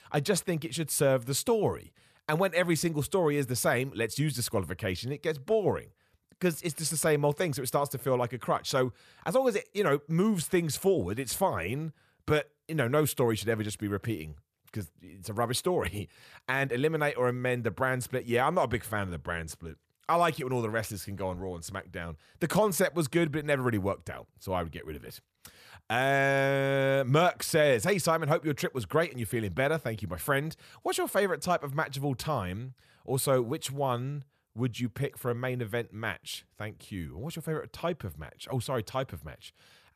I just think it should serve the story. And when every single story is the same, let's use disqualification. It gets boring because it's just the same old thing. So it starts to feel like a crutch. So as long as it you know moves things forward, it's fine. But you know, no story should ever just be repeating because it's a rubbish story. And eliminate or amend the brand split. Yeah, I'm not a big fan of the brand split. I like it when all the wrestlers can go on Raw and SmackDown. The concept was good, but it never really worked out. So I would get rid of it. Uh, Merck says, Hey Simon, hope your trip was great and you're feeling better. Thank you, my friend. What's your favourite type of match of all time? Also, which one would you pick for a main event match? Thank you. What's your favourite type of match? Oh, sorry, type of match.